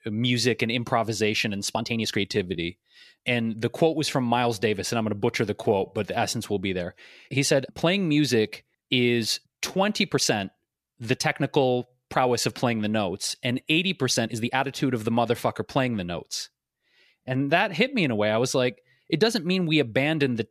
music and improvisation and spontaneous creativity. And the quote was from Miles Davis, and I'm going to butcher the quote, but the essence will be there. He said, playing music is 20% the technical prowess of playing the notes and 80% is the attitude of the motherfucker playing the notes. And that hit me in a way. I was like, it doesn't mean we abandon the